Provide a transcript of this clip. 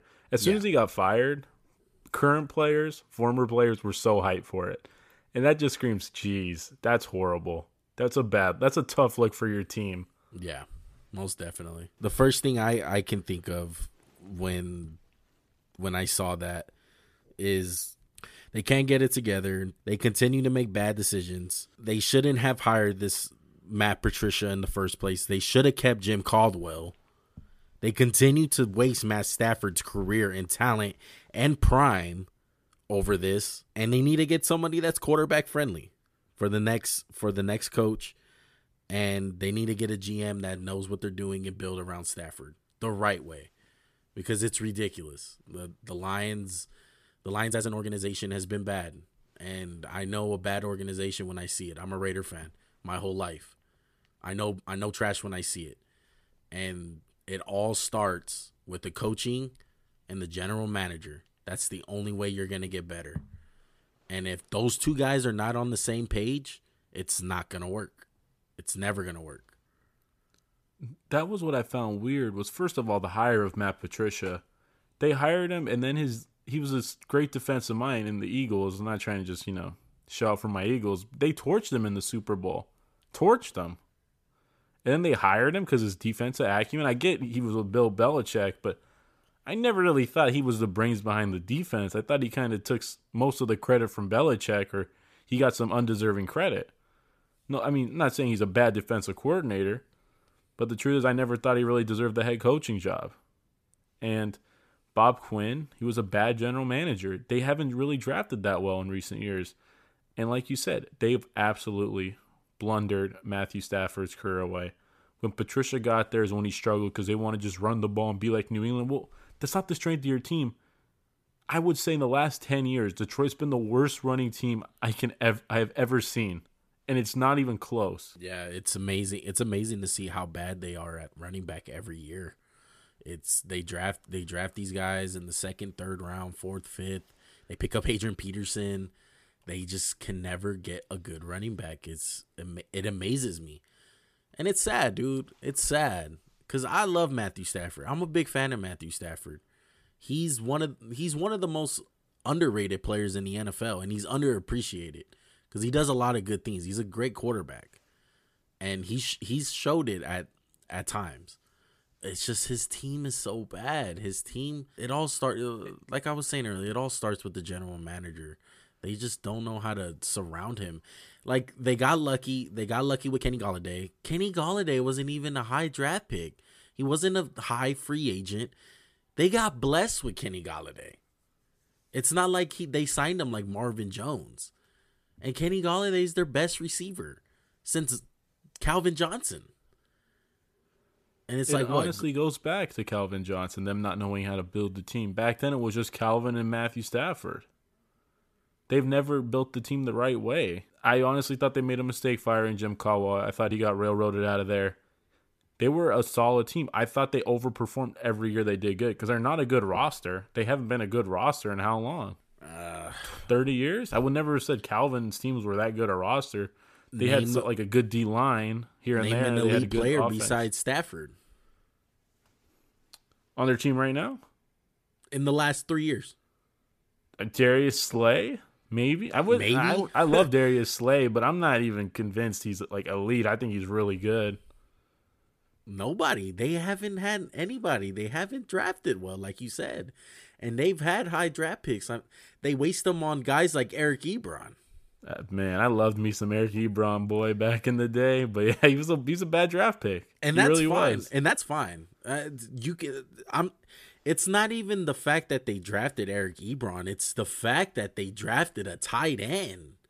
As yeah. soon as he got fired, current players, former players were so hyped for it. And that just screams, geez, that's horrible. That's a bad that's a tough look for your team. Yeah. Most definitely. The first thing I, I can think of when when I saw that is they can't get it together. They continue to make bad decisions. They shouldn't have hired this. Matt Patricia in the first place. They should have kept Jim Caldwell. They continue to waste Matt Stafford's career and talent and prime over this. And they need to get somebody that's quarterback friendly for the next, for the next coach. And they need to get a GM that knows what they're doing and build around Stafford the right way, because it's ridiculous. The, the lions, the lions as an organization has been bad. And I know a bad organization when I see it, I'm a Raider fan. My whole life i know i know trash when i see it and it all starts with the coaching and the general manager that's the only way you're gonna get better and if those two guys are not on the same page it's not gonna work it's never gonna work that was what i found weird was first of all the hire of matt patricia they hired him and then his he was this great defense of mine in the eagles I'm not trying to just you know shout out for my eagles. they torched him in the super bowl. torched them. and then they hired him because his defensive acumen, i get, he was with bill belichick, but i never really thought he was the brains behind the defense. i thought he kind of took most of the credit from belichick, or he got some undeserving credit. no, i mean, I'm not saying he's a bad defensive coordinator, but the truth is i never thought he really deserved the head coaching job. and bob quinn, he was a bad general manager. they haven't really drafted that well in recent years and like you said they've absolutely blundered matthew stafford's career away when patricia got there is when he struggled because they want to just run the ball and be like new england well that's not the strength of your team i would say in the last 10 years detroit's been the worst running team i can ever i've ever seen and it's not even close yeah it's amazing it's amazing to see how bad they are at running back every year it's they draft they draft these guys in the second third round fourth fifth they pick up adrian peterson they just can never get a good running back. It's it amazes me, and it's sad, dude. It's sad because I love Matthew Stafford. I'm a big fan of Matthew Stafford. He's one of he's one of the most underrated players in the NFL, and he's underappreciated because he does a lot of good things. He's a great quarterback, and he sh- he's showed it at at times. It's just his team is so bad. His team. It all starts. Like I was saying earlier, it all starts with the general manager. They just don't know how to surround him. Like they got lucky. They got lucky with Kenny Galladay. Kenny Galladay wasn't even a high draft pick. He wasn't a high free agent. They got blessed with Kenny Galladay. It's not like he, they signed him like Marvin Jones. And Kenny Galladay is their best receiver since Calvin Johnson. And it's it like honestly what? goes back to Calvin Johnson, them not knowing how to build the team. Back then it was just Calvin and Matthew Stafford. They've never built the team the right way. I honestly thought they made a mistake firing Jim Kawa. I thought he got railroaded out of there. They were a solid team. I thought they overperformed every year they did good because they're not a good roster. They haven't been a good roster in how long? Uh, 30 years? I would never have said Calvin's teams were that good a roster. They had the, like a good D line here and there. An they elite had a good player offense. besides Stafford on their team right now? In the last three years. Darius Slay? Maybe I would. I I love Darius Slay, but I'm not even convinced he's like elite. I think he's really good. Nobody. They haven't had anybody. They haven't drafted well, like you said, and they've had high draft picks. They waste them on guys like Eric Ebron. Uh, Man, I loved me some Eric Ebron boy back in the day. But yeah, he was a he's a bad draft pick. And that's fine. And that's fine. Uh, You can. I'm it's not even the fact that they drafted eric ebron it's the fact that they drafted a tight end